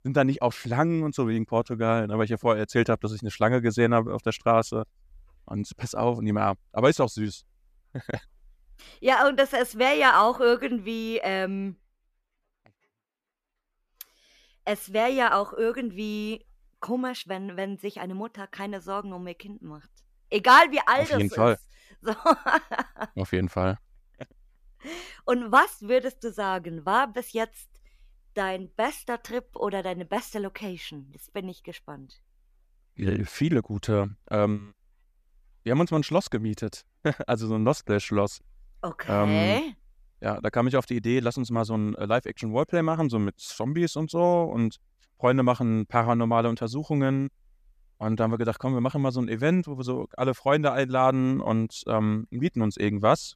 sind da nicht auch Schlangen und so wie in Portugal? Weil ich ja vorher erzählt habe, dass ich eine Schlange gesehen habe auf der Straße. Und pass auf, und immer ah. Aber ist auch süß. ja, und das, es wäre ja auch irgendwie. Ähm, es wäre ja auch irgendwie komisch, wenn, wenn sich eine Mutter keine Sorgen um ihr Kind macht. Egal wie alt es ist. Auf jeden Fall. So. Auf jeden Fall. Und was würdest du sagen, war bis jetzt dein bester Trip oder deine beste Location? Das bin ich gespannt. Viele gute. Ähm, wir haben uns mal ein Schloss gemietet, also so ein Lost-Lash-Schloss. Okay. Ähm, ja, da kam ich auf die Idee, lass uns mal so ein Live-Action-Wallplay machen, so mit Zombies und so. Und Freunde machen paranormale Untersuchungen. Und da haben wir gedacht, komm, wir machen mal so ein Event, wo wir so alle Freunde einladen und ähm, mieten uns irgendwas.